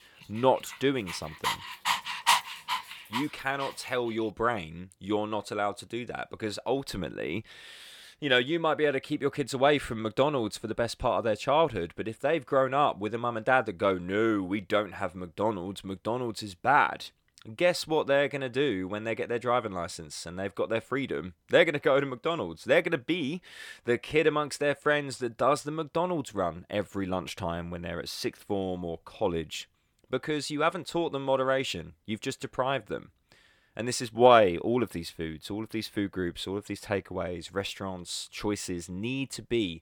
not doing something. You cannot tell your brain you're not allowed to do that because ultimately, you know, you might be able to keep your kids away from McDonald's for the best part of their childhood, but if they've grown up with a mum and dad that go, no, we don't have McDonald's, McDonald's is bad, guess what they're going to do when they get their driving license and they've got their freedom? They're going to go to McDonald's. They're going to be the kid amongst their friends that does the McDonald's run every lunchtime when they're at sixth form or college because you haven't taught them moderation, you've just deprived them. And this is why all of these foods, all of these food groups, all of these takeaways, restaurants, choices need to be